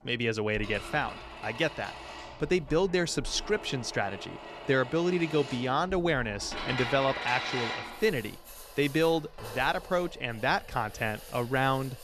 maybe as a way to get found i get that but they build their subscription strategy their ability to go beyond awareness and develop actual affinity they build that approach and that content around